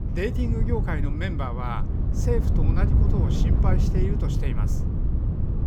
デーティング業界のメンバーは政府と同じことを心配しているとしています。